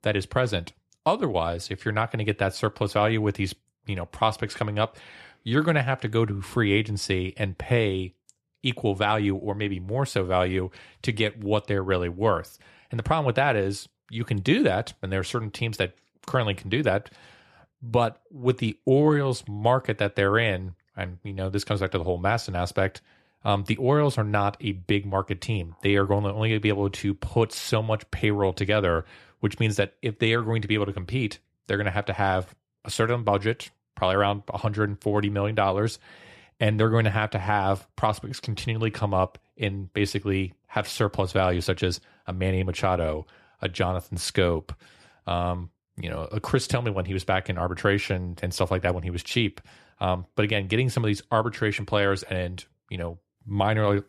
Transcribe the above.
that is present. Otherwise, if you're not going to get that surplus value with these, you know, prospects coming up, you're going to have to go to a free agency and pay equal value or maybe more so value to get what they're really worth. And the problem with that is you can do that, and there are certain teams that currently can do that, but with the Orioles market that they're in, and you know, this comes back to the whole Mastin aspect. Um, the Orioles are not a big market team. They are going to only be able to put so much payroll together, which means that if they are going to be able to compete, they're gonna to have to have a certain budget, probably around $140 million, and they're going to have to have prospects continually come up and basically have surplus value such as a Manny Machado, a Jonathan Scope, um, you know, a Chris Tell me when he was back in arbitration and stuff like that when he was cheap. Um, but again, getting some of these arbitration players and you know. Minor